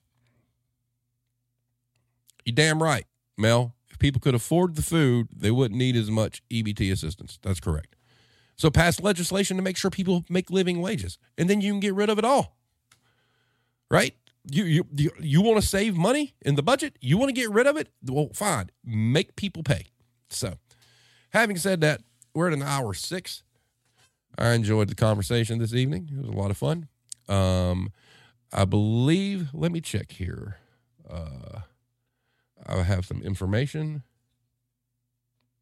You damn right, Mel. If people could afford the food, they wouldn't need as much EBT assistance. That's correct. So pass legislation to make sure people make living wages, and then you can get rid of it all. Right? You you you, you want to save money in the budget? You want to get rid of it? Well, fine. Make people pay. So, having said that, we're at an hour six. I enjoyed the conversation this evening. It was a lot of fun. Um. I believe, let me check here. Uh, I have some information